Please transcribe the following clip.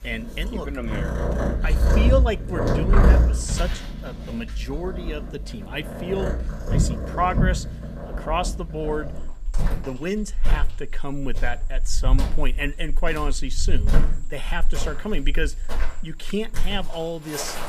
and and keeping look, them here. I feel like we're doing that with such a, a majority of the team. I feel I see progress across the board. The wins have to come with that at some point, and and quite honestly, soon they have to start coming because you can't have all this